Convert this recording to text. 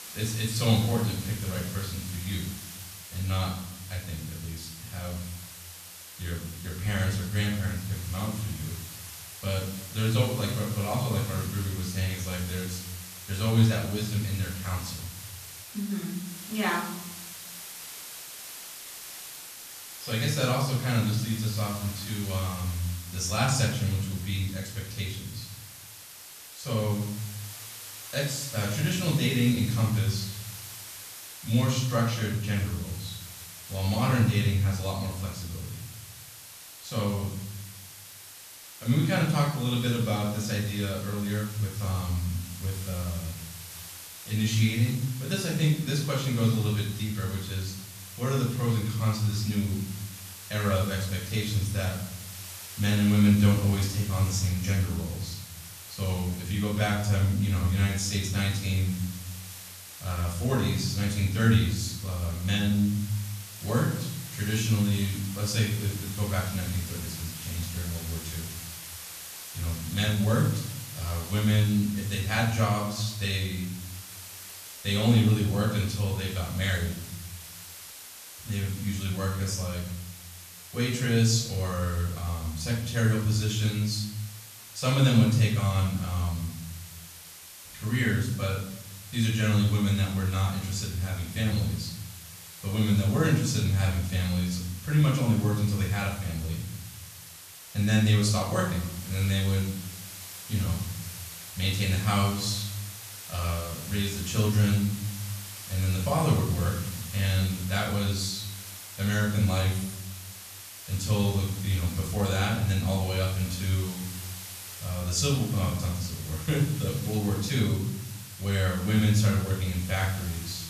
it's it's so important to pick the right person for you, and not, I think, at least have your your parents or grandparents pick them out for you. But there's like, but, but also like what Ruby was saying is like there's there's always that wisdom in their counsel. Hmm. Yeah. So, I guess that also kind of just leads us off into um, this last section, which will be expectations. So, ex, uh, traditional dating encompassed more structured gender roles, while modern dating has a lot more flexibility. So, I mean, we kind of talked a little bit about this idea earlier with um, with uh, initiating, but this, I think, this question goes a little bit deeper, which is what are the pros and cons of this new? Era of expectations that men and women don't always take on the same gender roles. So, if you go back to you know United States nineteen forties nineteen thirties, men worked traditionally. Let's say let's go back to nineteen thirties because it changed during World War ii You know, men worked. uh Women, if they'd had jobs, they they only really worked until they got married. They would usually work as like. Waitress or um, secretarial positions. Some of them would take on um, careers, but these are generally women that were not interested in having families. But women that were interested in having families pretty much only worked until they had a family. And then they would stop working. And then they would, you know, maintain the house, uh, raise the children, and then the father would work. And that was American life until the you know before that and then all the way up into uh the civil oh uh, it's not the civil war the world war two where women started working in factories